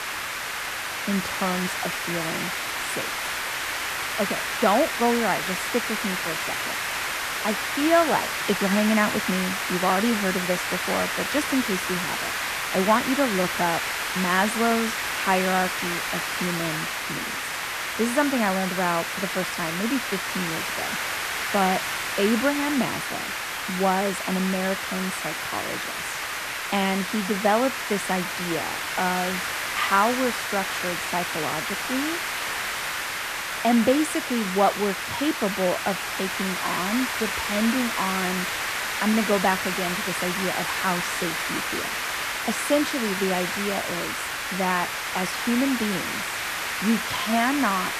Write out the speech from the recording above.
in terms of feeling safe. Okay, don't roll your eyes, just stick with me for a second. I feel like if you're hanging out with me, you've already heard of this before, but just in case you haven't, I want you to look up Maslow's hierarchy of human needs. This is something I learned about for the first time, maybe 15 years ago. But Abraham Maslow was an American psychologist, and he developed this idea of how we're structured psychologically. And basically, what we're capable of taking on, depending on, I'm going to go back again to this idea of how safe you feel. Essentially, the idea is that as human beings, you cannot